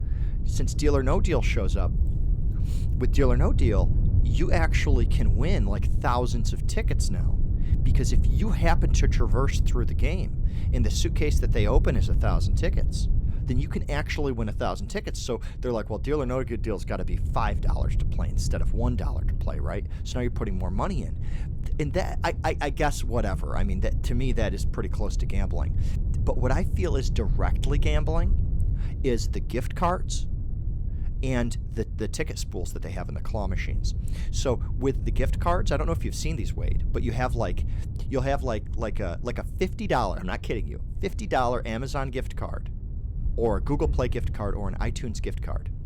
since deal or no deal shows up with deal or no deal you actually can win like thousands of tickets now because if you happen to traverse through the game in the suitcase that they open is a thousand tickets then you can actually win a thousand tickets. So they're like, well, dealer no good deal's gotta be five dollars to play instead of one dollar to play, right? So now you're putting more money in. And that I I, I guess whatever. I mean that, to me that is pretty close to gambling. But what I feel is directly gambling is the gift cards and the the ticket spools that they have in the claw machines. So with the gift cards, I don't know if you've seen these Wade, but you have like you'll have like like a like a $50, I'm not kidding you, $50 Amazon gift card. Or a Google Play gift card or an iTunes gift card,